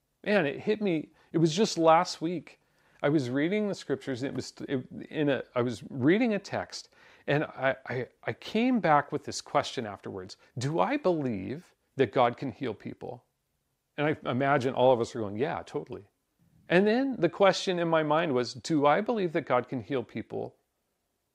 Man, it hit me. It was just last week. I was reading the scriptures. And it was in a. I was reading a text, and I, I I came back with this question afterwards. Do I believe that God can heal people? And I imagine all of us are going, Yeah, totally. And then the question in my mind was, do I believe that God can heal people